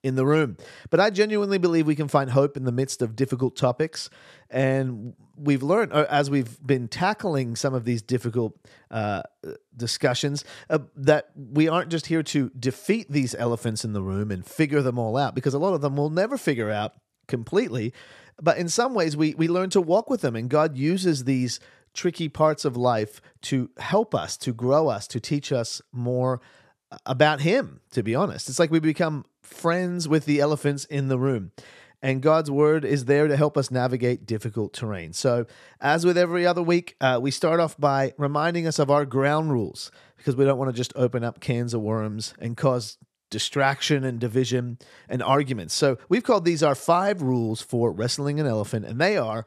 In the room, but I genuinely believe we can find hope in the midst of difficult topics. And we've learned, as we've been tackling some of these difficult uh, discussions, uh, that we aren't just here to defeat these elephants in the room and figure them all out. Because a lot of them we'll never figure out completely. But in some ways, we we learn to walk with them. And God uses these tricky parts of life to help us, to grow us, to teach us more about Him. To be honest, it's like we become. Friends with the elephants in the room. And God's word is there to help us navigate difficult terrain. So, as with every other week, uh, we start off by reminding us of our ground rules because we don't want to just open up cans of worms and cause distraction and division and arguments. So, we've called these our five rules for wrestling an elephant and they are